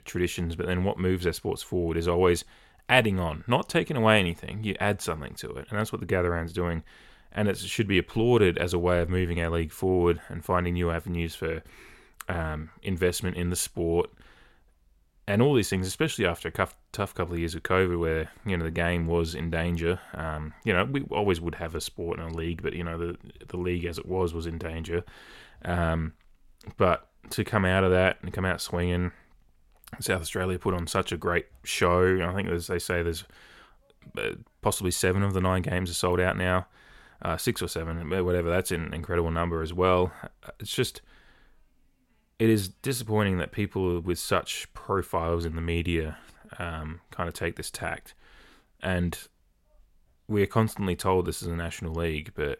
traditions, but then what moves our sports forward is always adding on, not taking away anything. You add something to it, and that's what the gather round doing, and it should be applauded as a way of moving our league forward and finding new avenues for um, investment in the sport and all these things. Especially after a tough couple of years of COVID, where you know the game was in danger. Um, you know we always would have a sport and a league, but you know the the league as it was was in danger, um, but. To come out of that and come out swinging, South Australia put on such a great show. I think as they say, there's possibly seven of the nine games are sold out now, uh, six or seven, whatever. That's an incredible number as well. It's just it is disappointing that people with such profiles in the media, um, kind of take this tact, and we're constantly told this is a national league, but